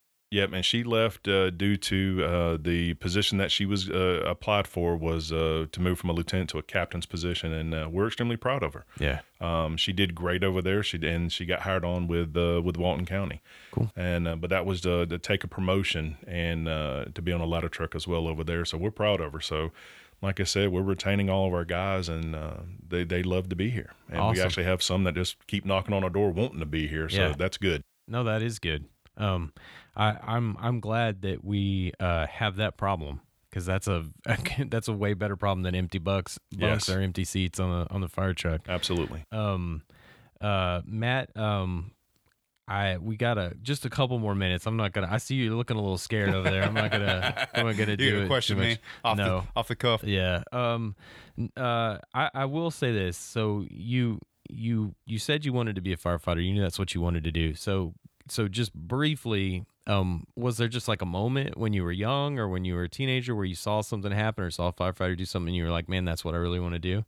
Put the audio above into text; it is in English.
yep yeah, and she left uh, due to uh, the position that she was uh, applied for was uh, to move from a lieutenant to a captain's position and uh, we're extremely proud of her yeah um, she did great over there She did, and she got hired on with uh, with walton county cool and uh, but that was to, to take a promotion and uh, to be on a ladder truck as well over there so we're proud of her so like i said we're retaining all of our guys and uh, they, they love to be here and awesome. we actually have some that just keep knocking on our door wanting to be here so yeah. that's good no that is good um, I am I'm, I'm glad that we uh have that problem because that's a that's a way better problem than empty bucks, bucks. Yes, or empty seats on the on the fire truck. Absolutely. Um, uh, Matt, um, I we got to just a couple more minutes. I'm not gonna. I see you looking a little scared over there. I'm not gonna. I'm not gonna You're do gonna it. Question me. Off no, the, off the cuff. Yeah. Um, uh, I I will say this. So you you you said you wanted to be a firefighter. You knew that's what you wanted to do. So so just briefly um, was there just like a moment when you were young or when you were a teenager where you saw something happen or saw a firefighter do something and you were like man that's what i really want to do